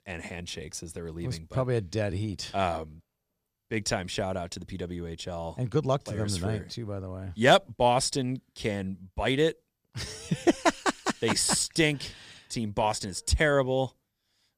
and handshakes as they were leaving. It was but, probably a dead heat. Um, big time shout out to the PWHL. And good luck to them tonight, for, too, by the way. Yep. Boston can bite it. they stink. Team Boston is terrible.